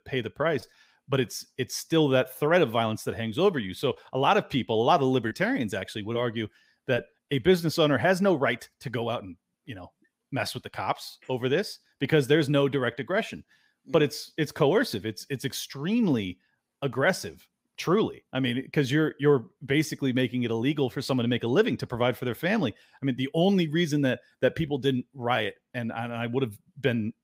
pay the price but it's it's still that threat of violence that hangs over you so a lot of people a lot of libertarians actually would argue that a business owner has no right to go out and you know mess with the cops over this because there's no direct aggression but it's it's coercive it's it's extremely aggressive truly i mean cuz you're you're basically making it illegal for someone to make a living to provide for their family i mean the only reason that that people didn't riot and, and i would have been